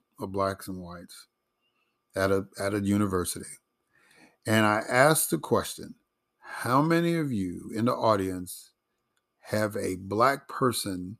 of blacks and whites at a, at a university and i asked the question how many of you in the audience have a black person